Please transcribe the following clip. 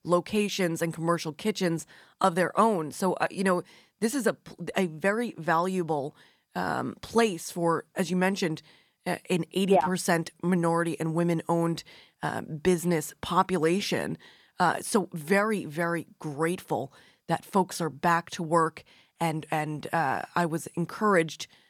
locations and commercial kitchens of their own. So uh, you know, this is a, a very valuable um, place for, as you mentioned, uh, an 80% yeah. minority and women owned uh, business population. Uh, so very very grateful that folks are back to work and and uh, I was encouraged